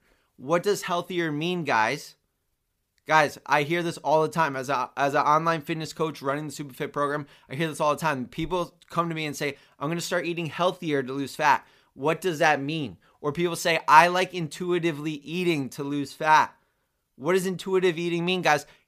What does healthier mean, guys? Guys, I hear this all the time as a as an online fitness coach running the SuperFit program. I hear this all the time. People come to me and say, "I'm going to start eating healthier to lose fat." What does that mean? Or people say, "I like intuitively eating to lose fat." What does intuitive eating mean, guys?